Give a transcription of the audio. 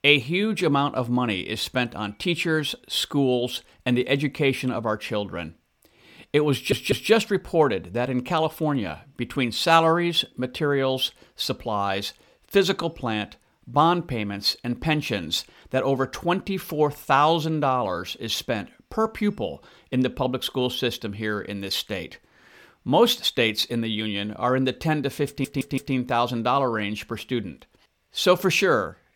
a huge amount of money is spent on teachers, schools and the education of our children. It was just reported that in California, between salaries, materials, supplies, physical plant bond payments and pensions that over $24,000 is spent per pupil in the public school system here in this state. Most states in the union are in the $10 to $15,000 range per student. So for sure